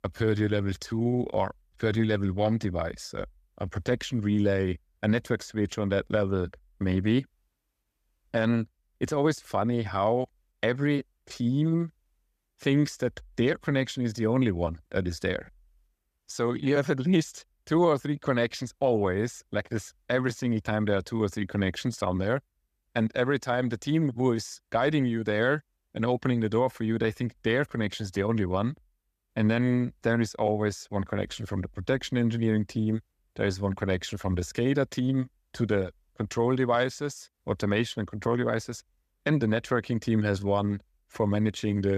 a Purdue level two or Purdue level one device, uh, a protection relay, a network switch on that level, maybe. And it's always funny how every team thinks that their connection is the only one that is there. So you have at least. Two or three connections always, like this. Every single time there are two or three connections down there. And every time the team who is guiding you there and opening the door for you, they think their connection is the only one. And then there is always one connection from the protection engineering team. There is one connection from the SCADA team to the control devices, automation and control devices. And the networking team has one for managing the